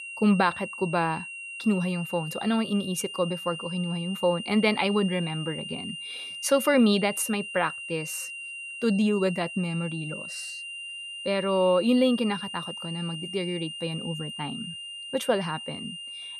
kung bakit ko ba kinuha yung phone. So, anong iniisip ko before ko kinuha yung phone? And then, I would remember again. So, for me, that's my practice to deal with that memory loss. Pero, yun lang yung kinakatakot ko na mag-deteriorate pa yan over time. Which will happen.